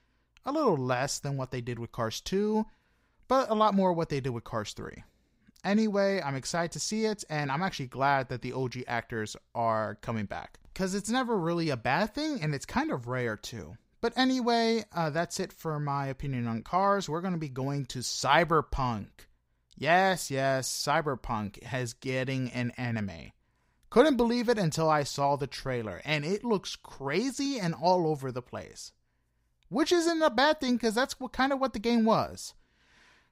A little less than what they did with Cars 2, but a lot more what they did with Cars 3. Anyway, I'm excited to see it, and I'm actually glad that the OG actors are coming back. Because it's never really a bad thing, and it's kind of rare too. But anyway, uh, that's it for my opinion on Cars. We're going to be going to Cyberpunk. Yes, yes, Cyberpunk has getting an anime. Couldn't believe it until I saw the trailer, and it looks crazy and all over the place which isn't a bad thing because that's what, kind of what the game was